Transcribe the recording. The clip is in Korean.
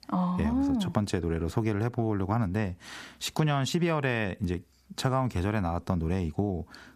네, 그래서 첫 번째 노래로 소개를 해 보려고 하는데 19년 12월에 이제 차가운 계절에 나왔던 노래이고,